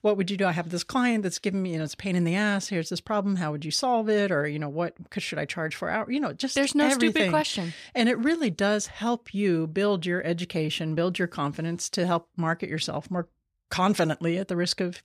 What would you do? I have this client that's giving me. You know, it's a pain in the ass. Here's this problem. How would you solve it? Or you know what? Should I charge for hour? You know, just there's no everything. stupid question. And it really does help you build your education, build your confidence to help market yourself more confidently at the risk of